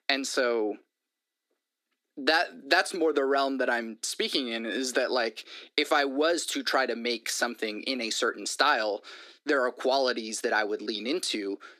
and so that that's more the realm that I'm speaking in is that like if I was to try to make something in a certain style there are qualities that I would lean into